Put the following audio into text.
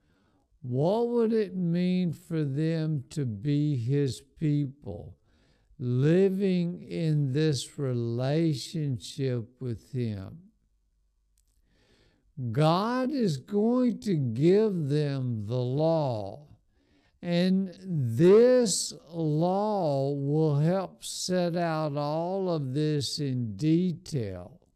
What would it mean for them to be His people, living in this relationship with Him? God is going to give them the law, and this law will help set out all of this in detail